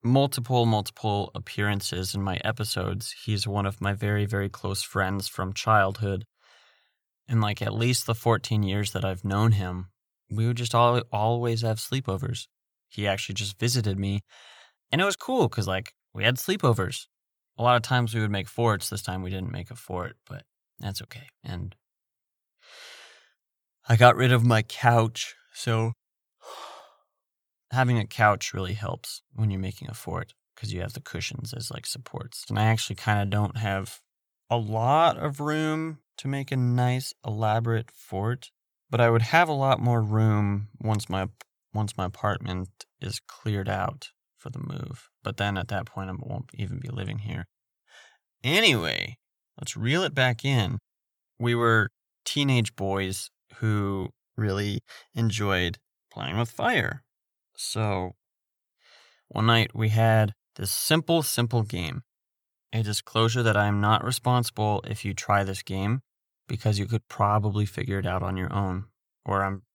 multiple multiple appearances in my episodes he's one of my very very close friends from childhood and like at least the 14 years that i've known him we would just all, always have sleepovers. He actually just visited me and it was cool because, like, we had sleepovers. A lot of times we would make forts. This time we didn't make a fort, but that's okay. And I got rid of my couch. So, having a couch really helps when you're making a fort because you have the cushions as like supports. And I actually kind of don't have a lot of room to make a nice, elaborate fort but i would have a lot more room once my once my apartment is cleared out for the move but then at that point i won't even be living here anyway let's reel it back in we were teenage boys who really enjoyed playing with fire so one night we had this simple simple game a disclosure that i am not responsible if you try this game because you could probably figure it out on your own. Or I'm